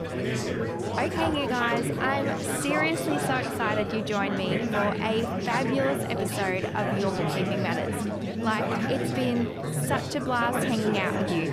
Okay, you guys, I'm seriously so excited you joined me for a fabulous episode of Your Bookkeeping Matters. Like, it's been such a blast hanging out with you,